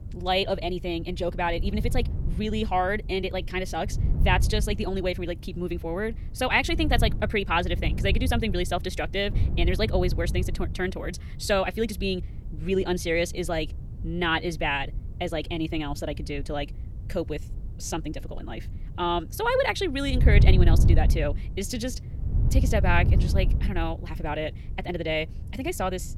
light of anything and joke about it, even if it's like really hard and it like kind of sucks. That's just like the only way for me to like keep moving forward. So I actually think that's like a pretty positive thing because I could do something really self destructive and there's like always worse things to t- turn towards. So I feel like just being really unserious is like not as bad as like anything else that i could do to like cope with something difficult in life um so i would actually really encourage anyone else to do that too is to just take a step back and just like i don't know laugh about it at the end of the day i think i saw this